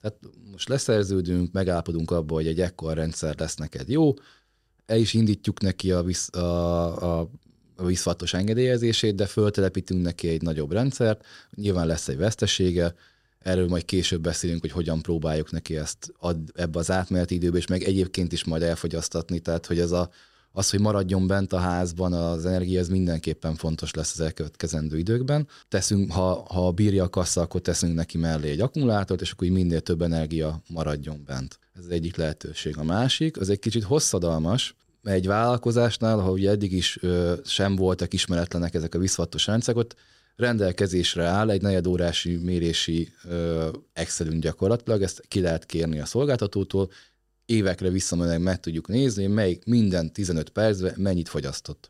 most leszerződünk, megállapodunk abba, hogy egy ekkor rendszer lesz neked jó. El is indítjuk neki a, a, a a engedélyezését, de föltelepítünk neki egy nagyobb rendszert, nyilván lesz egy vesztesége, erről majd később beszélünk, hogy hogyan próbáljuk neki ezt ebbe az átmeneti időbe, és meg egyébként is majd elfogyasztatni, tehát hogy ez a, az, hogy maradjon bent a házban az energia, ez mindenképpen fontos lesz az elkövetkezendő időkben. Teszünk, ha, ha bírja a kassa, akkor teszünk neki mellé egy akkumulátort, és akkor minden minél több energia maradjon bent. Ez az egyik lehetőség. A másik, az egy kicsit hosszadalmas, egy vállalkozásnál, ha ugye eddig is ö, sem voltak ismeretlenek ezek a visszfattos rendszerek, ott rendelkezésre áll egy negyedórási mérési excel excelünk gyakorlatilag, ezt ki lehet kérni a szolgáltatótól, évekre visszamenőleg meg tudjuk nézni, melyik minden 15 percben mennyit fogyasztott.